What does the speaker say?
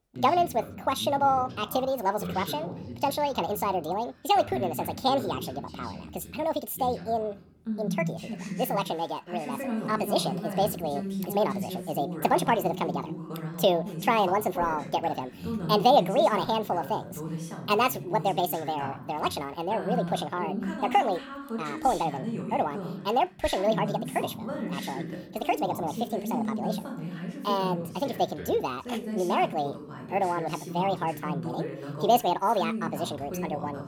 governance with questionable activities levels of corruption potentially kind of insider dealing he's kind of like putin in a sense like can he actually give up power now because i don't know if he could stay in in Turkey, if he did that, this election may get really messy. Opposition is basically his main opposition is a it's a bunch of parties that have come together to try and once and for all get rid of him, and they agree on a handful of things, and that's what they're basing their their election on. And they're really pushing hard. They're currently uh, polling better than Erdogan, and they're pushing really hard to get the Kurdish vote actually, because the Kurds make up something like 15% of the population. And I think if they can do that, numerically, Erdogan would have a very hard time winning if you basically had all the opposition groups under one